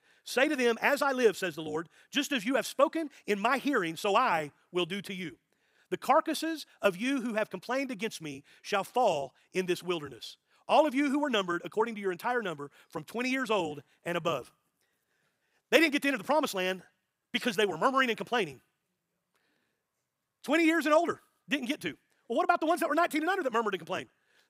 Say to them, As I live, says the Lord... Just as you have spoken in my hearing, so I will do to you. The carcasses of you who have complained against me shall fall in this wilderness. All of you who were numbered according to your entire number from 20 years old and above. They didn't get to enter the promised land because they were murmuring and complaining. 20 years and older didn't get to well what about the ones that were 19 and under that murmured and complained